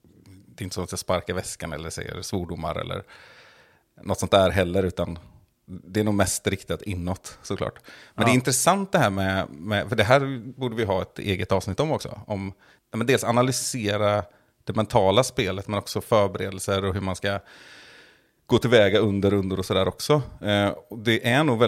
det är inte så att jag sparkar väskan eller säger svordomar eller något sånt där heller, utan det är nog mest riktat inåt, såklart. Men ja. det är intressant det här med, med, för det här borde vi ha ett eget avsnitt om också, om, dels analysera det mentala spelet, men också förberedelser och hur man ska gå tillväga under under och sådär också. Eh, och det är nog